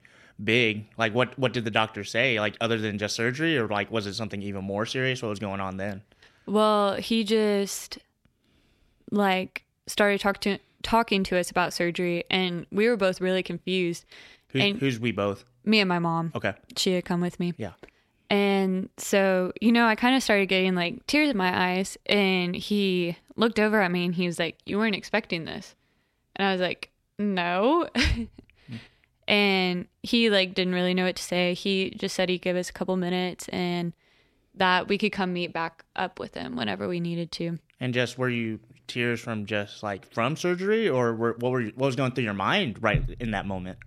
big like what what did the doctor say like other than just surgery or like was it something even more serious what was going on then well he just like started talking to talking to us about surgery and we were both really confused who's, and who's we both me and my mom okay she had come with me yeah and so you know i kind of started getting like tears in my eyes and he looked over at me and he was like you weren't expecting this and i was like no And he like didn't really know what to say. He just said he'd give us a couple minutes, and that we could come meet back up with him whenever we needed to. And just were you tears from just like from surgery, or were, what were you, what was going through your mind right in that moment?